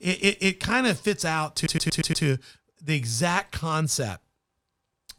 it, it, it kind of fits out to the exact concept